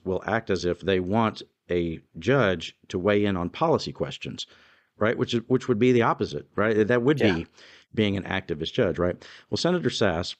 will act as if they want a judge to weigh in on policy questions right which is, which would be the opposite right that would yeah. be being an activist judge right well senator sass